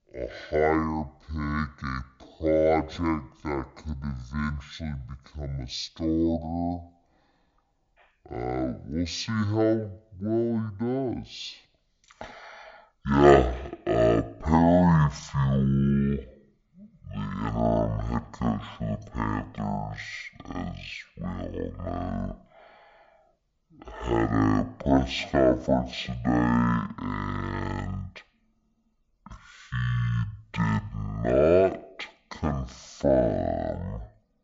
a higher pick, a project that could eventually become a starter. Uh, we'll see how well he does. Yeah, uh, Perry Fuel, the interim head coach for the Panthers, as we all know, had a press conference today, and he did not confirm